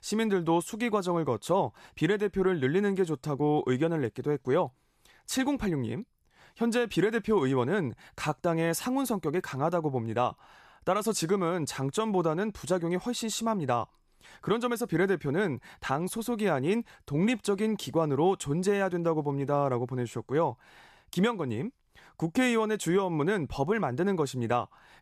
시민들도 수기 과정을 거쳐 비례대표를 늘리는 게 좋다고 의견을 냈기도 했고요 7086님 현재 비례대표 의원은 각 당의 상훈 성격이 강하다고 봅니다. 따라서 지금은 장점보다는 부작용이 훨씬 심합니다. 그런 점에서 비례대표는 당 소속이 아닌 독립적인 기관으로 존재해야 된다고 봅니다. 라고 보내주셨고요. 김영건님, 국회의원의 주요 업무는 법을 만드는 것입니다.